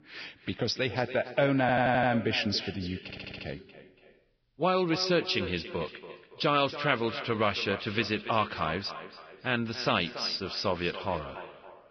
because they had their own ambitions for the UK. While researching his book, Giles travelled to Russia to visit archives and the sites of Soviet horror.